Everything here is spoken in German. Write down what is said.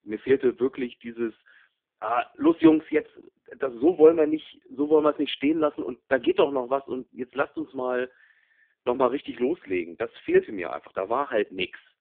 Mir fehlte wirklich dieses, ah, los Jungs jetzt, das, so wollen wir nicht, so wollen wir es nicht stehen lassen. Und da geht doch noch was. Und jetzt lasst uns mal noch mal richtig loslegen. Das fehlte mir einfach. Da war halt nichts.